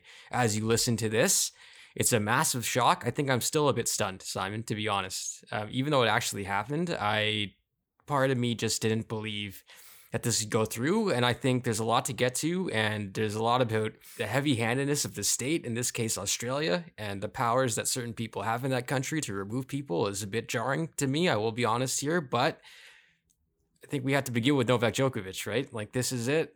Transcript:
as you listen to this. It's a massive shock. I think I'm still a bit stunned, Simon. To be honest, um, even though it actually happened, I part of me just didn't believe that this would go through. And I think there's a lot to get to, and there's a lot about the heavy handedness of the state in this case, Australia, and the powers that certain people have in that country to remove people is a bit jarring to me. I will be honest here, but I think we have to begin with Novak Djokovic, right? Like this is it.